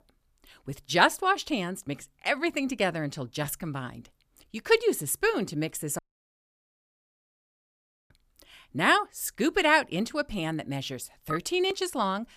With just washed hands, mix everything together until just combined. You could use a spoon to mix this Now, scoop it out into a pan that measures 13 inches long